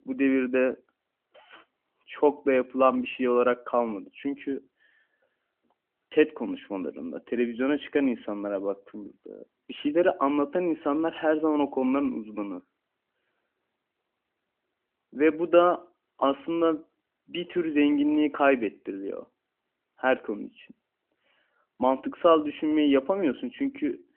bu devirde çok da yapılan bir şey olarak kalmadı. Çünkü TED konuşmalarında, televizyona çıkan insanlara baktığımızda bir şeyleri anlatan insanlar her zaman o konuların uzmanı. Ve bu da aslında bir tür zenginliği kaybettiriyor. Her konu için. Mantıksal düşünmeyi yapamıyorsun çünkü